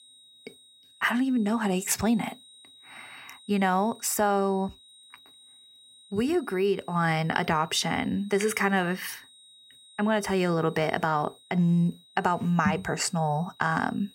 I don't even know how to explain it. You know? So we agreed on adoption. This is kind of i'm going to tell you a little bit about about my personal um,